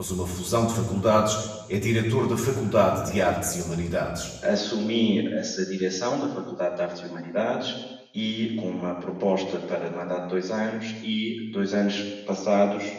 uma fusão de faculdades, é diretor da Faculdade de Artes e Humanidades. Assumi essa direção da Faculdade de Artes e Humanidades e com uma proposta para um mandato de dois anos e dois anos passados